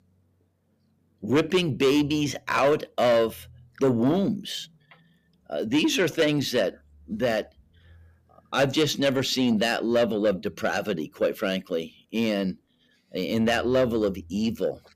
ripping babies out of the wombs. Uh, these are things that that I've just never seen that level of depravity, quite frankly, in in that level of evil.